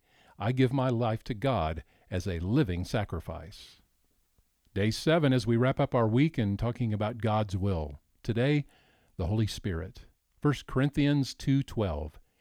I give my life to God as a living sacrifice. Day seven as we wrap up our week in talking about God's will. Today, the Holy Spirit. 1 Corinthians